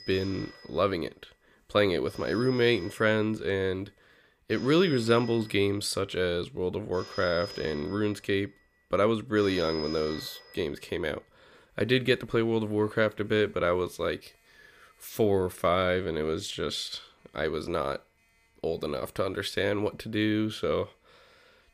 been loving it. Playing it with my roommate and friends and it really resembles games such as World of Warcraft and RuneScape, but I was really young when those games came out. I did get to play World of Warcraft a bit, but I was like 4 or 5 and it was just I was not old enough to understand what to do so